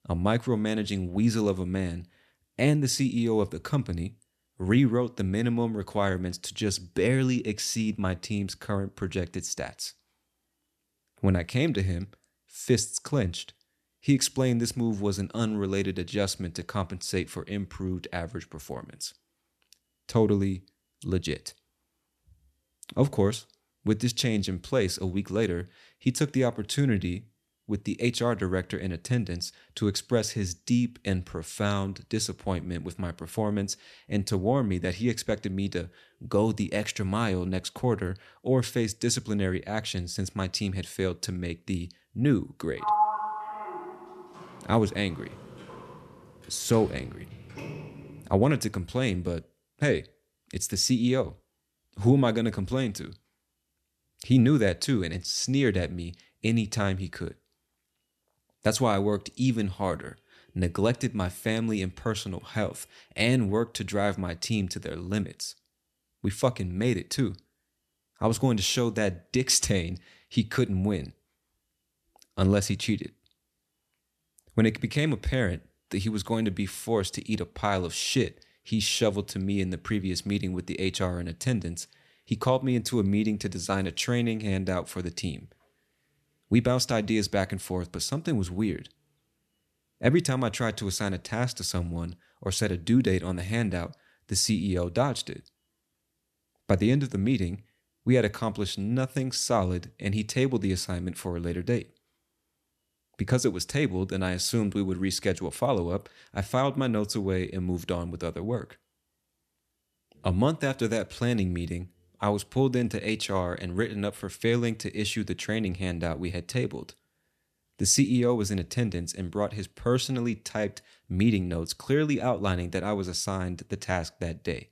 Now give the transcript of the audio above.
a micromanaging weasel of a man, and the CEO of the company rewrote the minimum requirements to just barely exceed my team's current projected stats. When I came to him, fists clenched, he explained this move was an unrelated adjustment to compensate for improved average performance. Totally legit. Of course, with this change in place, a week later, he took the opportunity. With the HR director in attendance to express his deep and profound disappointment with my performance and to warn me that he expected me to go the extra mile next quarter or face disciplinary action, since my team had failed to make the new grade. I was angry, so angry. I wanted to complain, but hey, it's the CEO. Who am I going to complain to? He knew that too, and it sneered at me any time he could. That's why I worked even harder, neglected my family and personal health, and worked to drive my team to their limits. We fucking made it, too. I was going to show that dick stain he couldn't win. Unless he cheated. When it became apparent that he was going to be forced to eat a pile of shit he shoveled to me in the previous meeting with the HR in attendance, he called me into a meeting to design a training handout for the team. We bounced ideas back and forth, but something was weird. Every time I tried to assign a task to someone or set a due date on the handout, the CEO dodged it. By the end of the meeting, we had accomplished nothing solid, and he tabled the assignment for a later date. Because it was tabled, and I assumed we would reschedule a follow-up, I filed my notes away and moved on with other work. A month after that planning meeting, I was pulled into HR and written up for failing to issue the training handout we had tabled. The CEO was in attendance and brought his personally typed meeting notes, clearly outlining that I was assigned the task that day.